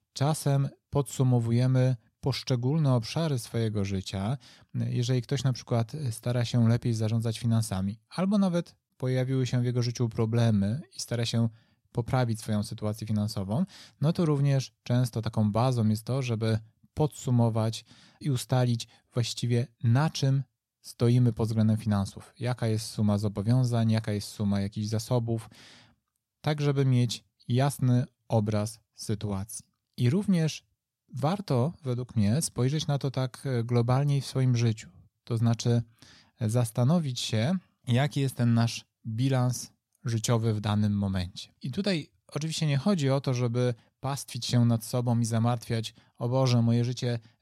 Czasem podsumowujemy poszczególne obszary swojego życia. Jeżeli ktoś, na przykład, stara się lepiej zarządzać finansami, albo nawet pojawiły się w jego życiu problemy i stara się poprawić swoją sytuację finansową, no to również często taką bazą jest to, żeby podsumować i ustalić właściwie, na czym stoimy pod względem finansów, jaka jest suma zobowiązań, jaka jest suma jakichś zasobów, tak żeby mieć jasny obraz sytuacji. I również warto, według mnie, spojrzeć na to tak globalnie w swoim życiu. To znaczy zastanowić się, jaki jest ten nasz bilans życiowy w danym momencie. I tutaj oczywiście nie chodzi o to, żeby pastwić się nad sobą i zamartwiać, o Boże, moje życie